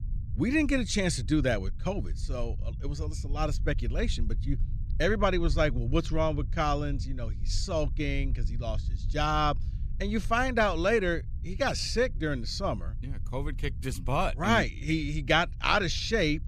We didn't get a chance to do that with COVID, so it was a lot of speculation. But you, everybody was like, "Well, what's wrong with Collins? You know, he's sulking because he lost his job," and you find out later he got sick during the summer. Yeah, COVID kicked his butt. Right, he-, he he got out of